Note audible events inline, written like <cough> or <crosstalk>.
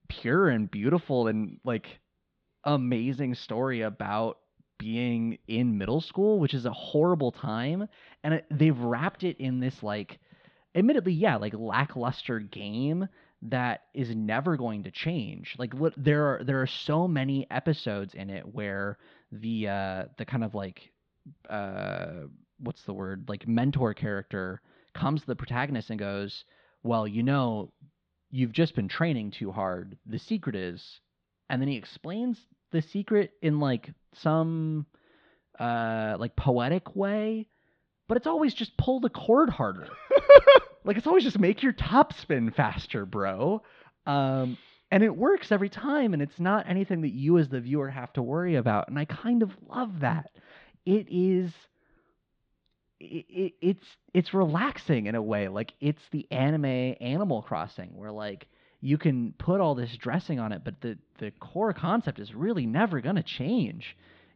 pure and beautiful and like amazing story about being in middle school which is a horrible time and they've wrapped it in this like Admittedly, yeah, like lackluster game that is never going to change. Like there are there are so many episodes in it where the uh, the kind of like uh, what's the word like mentor character comes to the protagonist and goes, well, you know, you've just been training too hard. The secret is, and then he explains the secret in like some uh, like poetic way. But it's always just pull the cord harder. <laughs> like it's always just make your top spin faster, bro. Um, and it works every time. And it's not anything that you as the viewer have to worry about. And I kind of love that. It is. It, it, it's it's relaxing in a way. Like it's the anime Animal Crossing, where like you can put all this dressing on it, but the the core concept is really never going to change